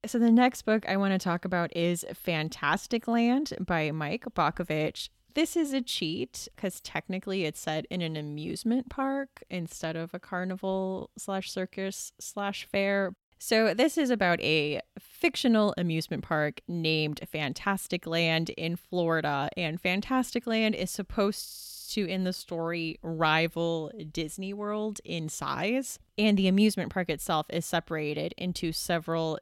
So the next book I wanna talk about is Fantastic Land by Mike Bakovich. This is a cheat, cause technically it's set in an amusement park instead of a carnival slash circus slash fair. So this is about a Fictional amusement park named Fantastic Land in Florida and Fantastic Land is supposed to in the story rival Disney World in size and the amusement park itself is separated into several